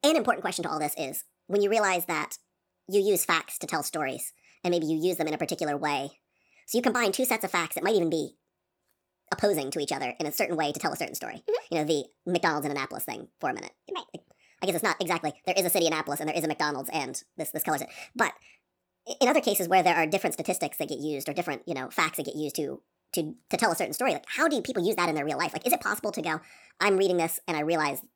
an important question to all this is when you realize that you use facts to tell stories and maybe you use them in a particular way so you combine two sets of facts that might even be opposing to each other in a certain way to tell a certain story mm-hmm. you know the McDonald's in Annapolis thing for a minute right I, I guess it's not exactly there is a city in Annapolis and there is a McDonald's and this, this colors it but in other cases where there are different statistics that get used or different you know facts that get used to to to tell a certain story like how do people use that in their real life like is it possible to go i'm reading this and i realize